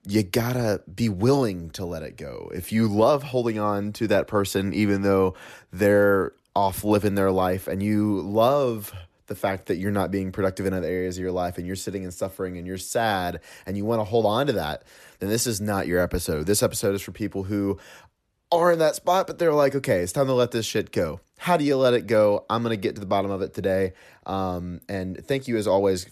You gotta be willing to let it go. If you love holding on to that person, even though they're off living their life, and you love the fact that you're not being productive in other areas of your life, and you're sitting and suffering and you're sad, and you wanna hold on to that, then this is not your episode. This episode is for people who are in that spot, but they're like, okay, it's time to let this shit go. How do you let it go? I'm gonna get to the bottom of it today. Um, and thank you, as always,